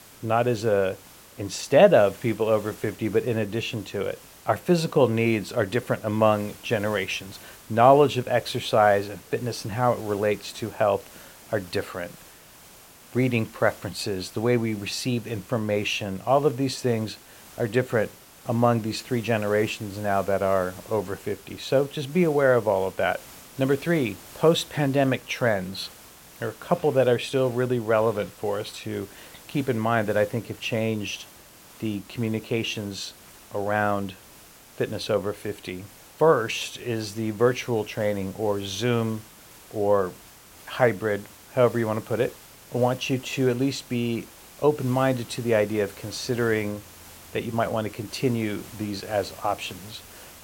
not as a instead of people over 50, but in addition to it. Our physical needs are different among generations. Knowledge of exercise and fitness and how it relates to health. Are different. Reading preferences, the way we receive information, all of these things are different among these three generations now that are over 50. So just be aware of all of that. Number three, post pandemic trends. There are a couple that are still really relevant for us to keep in mind that I think have changed the communications around fitness over 50. First is the virtual training or Zoom or Hybrid, however you want to put it. I want you to at least be open minded to the idea of considering that you might want to continue these as options,